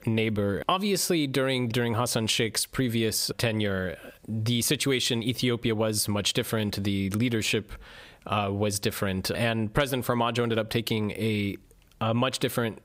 neighbor. Obviously, during during Hassan Sheikh's previous tenure, the situation in Ethiopia was much different. The leadership uh, was different, and President Farmajo ended up taking a a much different